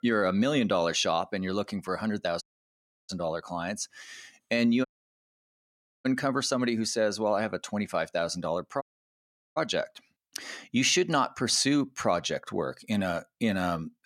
you're a million dollar shop and you're looking for $100,000 clients and you uncover somebody who says, Well, I have a $25,000 project. You should not pursue project work in a, in a